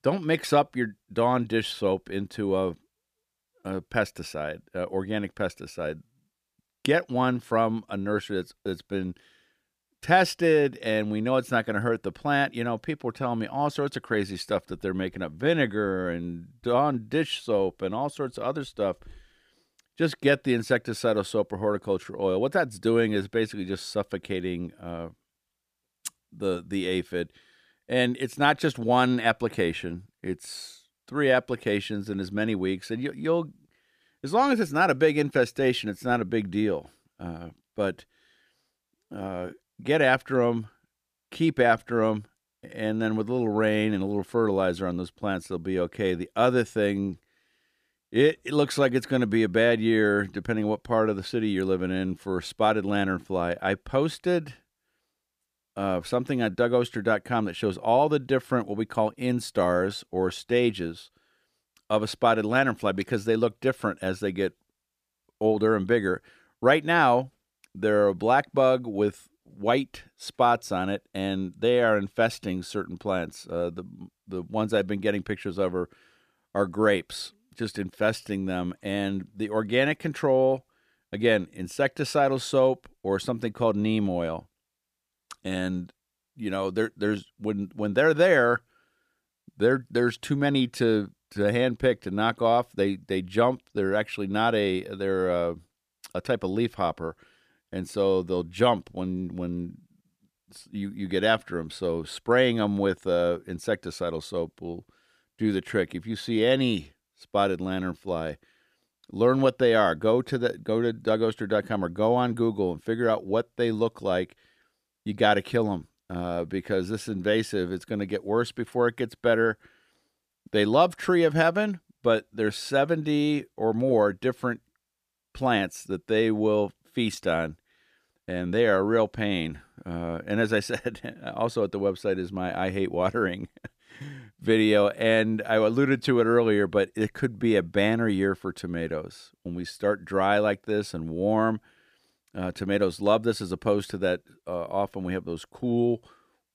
don't mix up your Dawn dish soap into a, a pesticide, a organic pesticide. Get one from a nursery that's, that's been tested and we know it's not going to hurt the plant. You know, people are telling me all sorts of crazy stuff that they're making up vinegar and Dawn dish soap and all sorts of other stuff. Just get the insecticidal soap or horticultural oil. What that's doing is basically just suffocating uh, the, the aphid. And it's not just one application. It's three applications in as many weeks. And you, you'll, as long as it's not a big infestation, it's not a big deal. Uh, but uh, get after them, keep after them. And then with a little rain and a little fertilizer on those plants, they'll be okay. The other thing, it, it looks like it's going to be a bad year, depending on what part of the city you're living in, for spotted lanternfly. I posted. Uh, something on DougOster.com that shows all the different, what we call instars or stages of a spotted lanternfly because they look different as they get older and bigger. Right now, they're a black bug with white spots on it and they are infesting certain plants. Uh, the, the ones I've been getting pictures of are, are grapes, just infesting them. And the organic control, again, insecticidal soap or something called neem oil. And you know, there, there's, when, when they're there, they're, there's too many to, to handpick to knock off. They, they jump. They're actually not a, they're a, a type of leaf hopper. And so they'll jump when, when you, you get after them. So spraying them with uh, insecticidal soap will do the trick. If you see any spotted lanternfly, learn what they are. go to, the, go to DougOster.com or go on Google and figure out what they look like you gotta kill them uh, because this invasive, it's gonna get worse before it gets better. They love tree of heaven, but there's 70 or more different plants that they will feast on and they are a real pain. Uh, and as I said, also at the website is my I hate watering video. And I alluded to it earlier, but it could be a banner year for tomatoes. When we start dry like this and warm uh, tomatoes love this as opposed to that. Uh, often we have those cool,